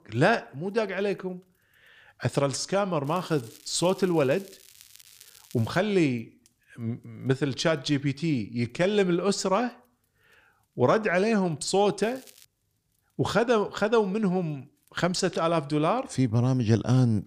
لا مو داق عليكم اثر السكامر ماخذ صوت الولد ومخلي م- مثل شات جي بي تي يكلم الاسره ورد عليهم بصوته وخذوا خذوا منهم خمسة آلاف دولار في برامج الآن